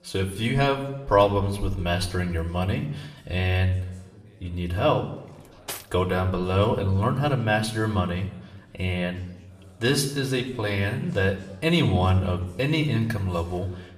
So if you have problems with mastering your money and you need help, go down below and learn how to master your money and this is a plan that anyone of any income level